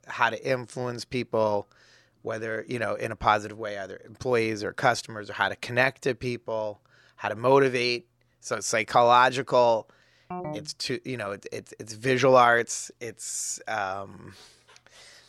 how to influence people, whether you know in a positive way, either employees or customers, or how to connect to people, how to motivate. So it's psychological. It's too—you know—it's it, it's visual arts. It's um.